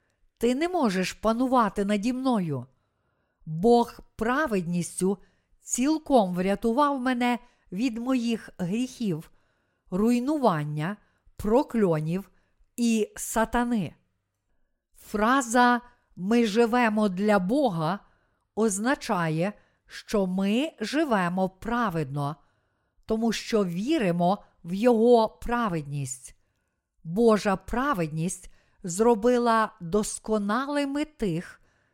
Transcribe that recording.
Ти не можеш панувати наді мною. Бог праведністю цілком врятував мене від моїх гріхів, руйнування, прокльонів і сатани. Фраза Ми живемо для Бога означає, що ми живемо праведно, тому що віримо в Його праведність. Божа праведність. Зробила досконалими тих,